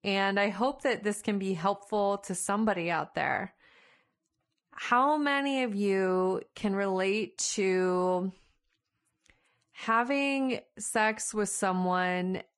and I hope that this can be helpful to somebody out there. How many of you can relate to having sex with someone